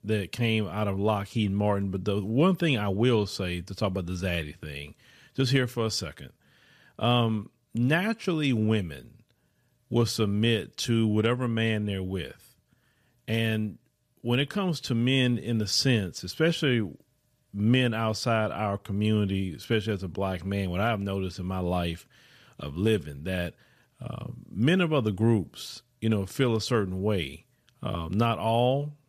that came out of Lockheed Martin. But the one thing I will say to talk about the Zaddy thing, just here for a second, um, naturally women will submit to whatever man they're with. And when it comes to men in the sense, especially, men outside our community especially as a black man what i've noticed in my life of living that uh, men of other groups you know feel a certain way uh, not all